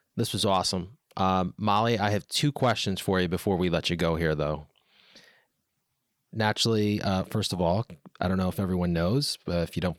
this was awesome um, molly i have two questions for you before we let you go here though naturally uh, first of all i don't know if everyone knows but uh, if you don't